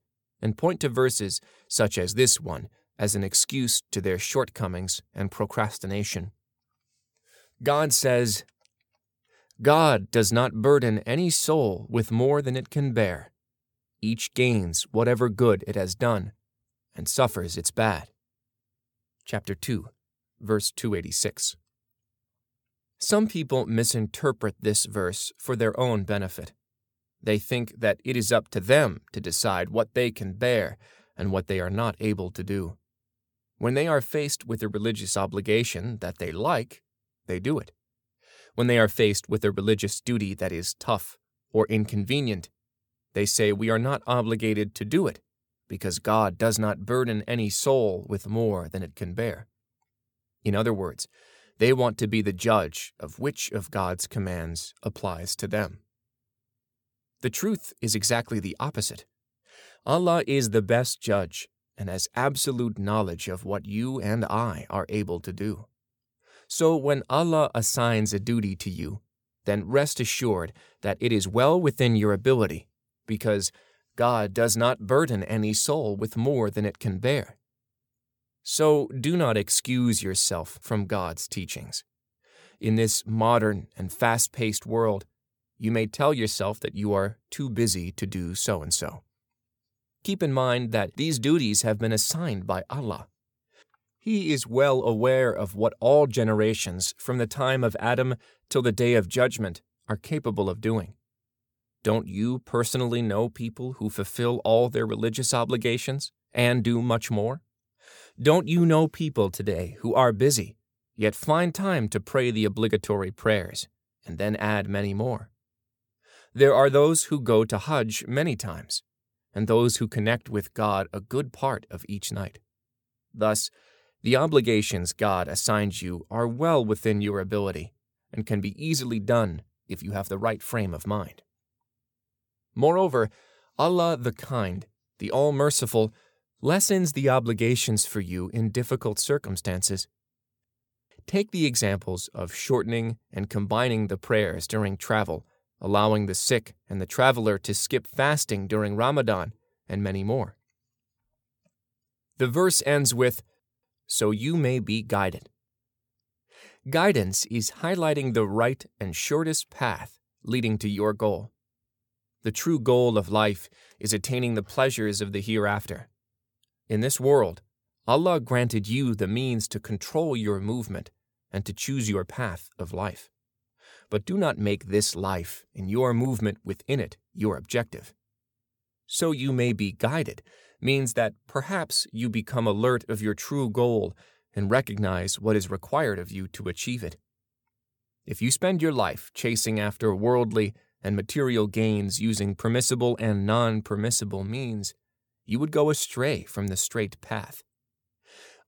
and point to verses such as this one. As an excuse to their shortcomings and procrastination, God says, God does not burden any soul with more than it can bear. Each gains whatever good it has done and suffers its bad. Chapter 2, verse 286. Some people misinterpret this verse for their own benefit. They think that it is up to them to decide what they can bear and what they are not able to do. When they are faced with a religious obligation that they like, they do it. When they are faced with a religious duty that is tough or inconvenient, they say, We are not obligated to do it, because God does not burden any soul with more than it can bear. In other words, they want to be the judge of which of God's commands applies to them. The truth is exactly the opposite Allah is the best judge and has absolute knowledge of what you and i are able to do so when allah assigns a duty to you then rest assured that it is well within your ability because god does not burden any soul with more than it can bear so do not excuse yourself from god's teachings in this modern and fast-paced world you may tell yourself that you are too busy to do so-and-so Keep in mind that these duties have been assigned by Allah. He is well aware of what all generations from the time of Adam till the Day of Judgment are capable of doing. Don't you personally know people who fulfill all their religious obligations and do much more? Don't you know people today who are busy yet find time to pray the obligatory prayers and then add many more? There are those who go to Hajj many times. And those who connect with God a good part of each night. Thus, the obligations God assigns you are well within your ability and can be easily done if you have the right frame of mind. Moreover, Allah the Kind, the All Merciful, lessens the obligations for you in difficult circumstances. Take the examples of shortening and combining the prayers during travel. Allowing the sick and the traveler to skip fasting during Ramadan and many more. The verse ends with, So you may be guided. Guidance is highlighting the right and shortest path leading to your goal. The true goal of life is attaining the pleasures of the hereafter. In this world, Allah granted you the means to control your movement and to choose your path of life. But do not make this life and your movement within it your objective. So you may be guided means that perhaps you become alert of your true goal and recognize what is required of you to achieve it. If you spend your life chasing after worldly and material gains using permissible and non permissible means, you would go astray from the straight path.